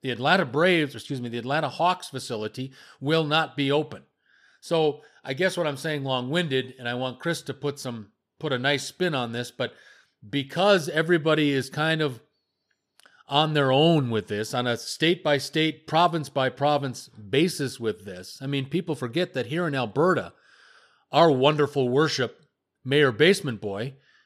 The Atlanta Braves, or excuse me, the Atlanta Hawks facility will not be open. So, I guess what I'm saying long-winded and I want Chris to put some put a nice spin on this, but because everybody is kind of on their own with this on a state by state province by province basis with this i mean people forget that here in alberta our wonderful worship mayor basement boy